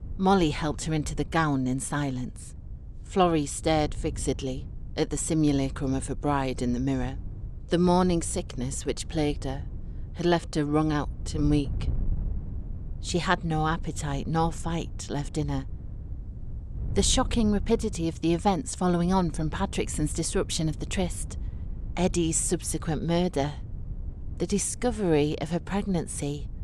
Molly helped her into the gown in silence. Florrie stared fixedly at the simulacrum of her bride in the mirror. The morning sickness which plagued her had left her wrung out and weak. She had no appetite nor fight left in her. The shocking rapidity of the events following on from Patrickson's disruption of the tryst eddie's subsequent murder the discovery of her pregnancy